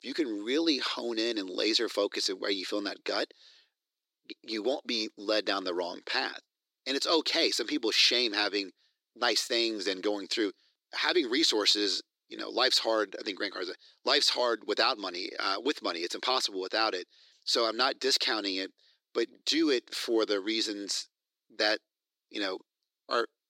you can really hone in and laser focus and where you feel in that gut, you won't be led down the wrong path. And it's okay. Some people shame having. Nice things and going through having resources, you know, life's hard. I think Grant Cardone, life's hard without money. Uh, with money, it's impossible without it. So I'm not discounting it, but do it for the reasons that you know are